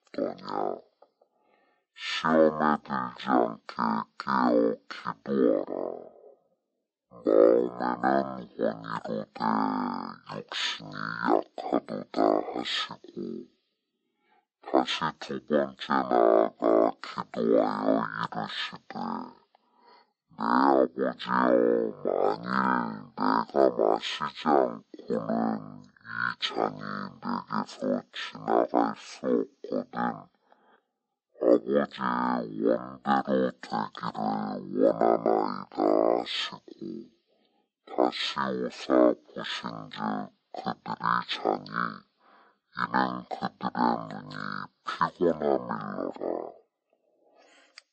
시험에 들지 않게 깨어 기도하라. 마음에는 원이로되 육신이 약하도다 하시고 다시 두 번째 나아가 기도하여 이르시되 "내 아버지여 만일 내가 마시지 않고는 이 잔이 내게서 지나갈 수 없거든. 아버지의 원대로 되기를 원하나이다 하시고 다시 오사 보신즉 그들이 자니 이는 그들의 눈이